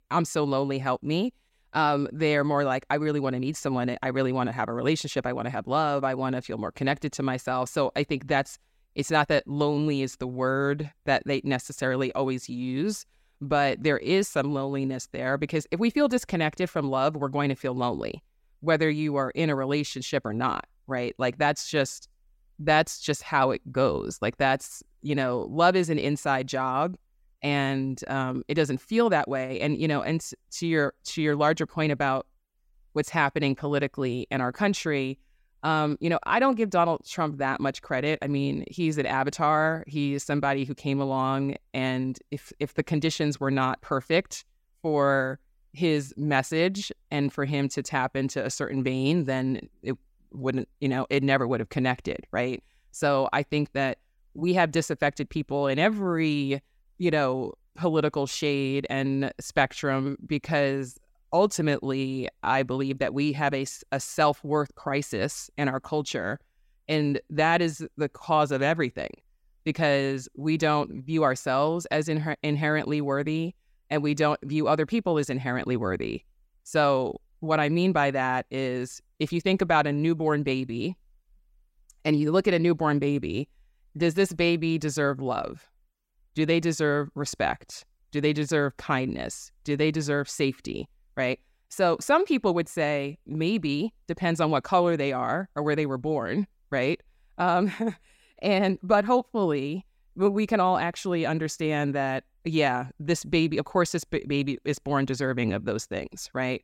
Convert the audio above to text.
i'm so lonely help me um, they're more like, I really want to need someone. I really want to have a relationship. I want to have love. I want to feel more connected to myself. So I think that's, it's not that lonely is the word that they necessarily always use, but there is some loneliness there because if we feel disconnected from love, we're going to feel lonely, whether you are in a relationship or not, right? Like that's just, that's just how it goes. Like that's, you know, love is an inside job and um, it doesn't feel that way and you know and to your to your larger point about what's happening politically in our country um, you know i don't give donald trump that much credit i mean he's an avatar he is somebody who came along and if if the conditions were not perfect for his message and for him to tap into a certain vein then it wouldn't you know it never would have connected right so i think that we have disaffected people in every you know, political shade and spectrum, because ultimately, I believe that we have a, a self worth crisis in our culture. And that is the cause of everything because we don't view ourselves as inher- inherently worthy and we don't view other people as inherently worthy. So, what I mean by that is if you think about a newborn baby and you look at a newborn baby, does this baby deserve love? Do they deserve respect? Do they deserve kindness? Do they deserve safety? Right. So, some people would say maybe, depends on what color they are or where they were born. Right. Um, and, but hopefully, we can all actually understand that, yeah, this baby, of course, this baby is born deserving of those things. Right.